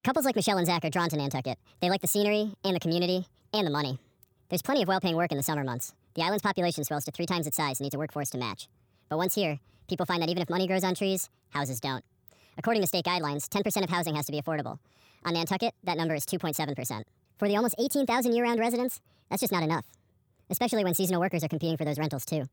Couples like Michelle and Zach are drawn to Nantucket. They like the scenery and the community and the money. There's plenty of well-paying work in the summer months. The island's population swells to three times its size and needs a workforce to match. But once here, people find that even if money grows on trees, houses don't. According to state guidelines, 10 percent of housing has to be affordable. On Nantucket, that number is 2.7%. For the almost 18,000 year round residents, that's just not enough. Especially when seasonal workers are competing for those rentals, too.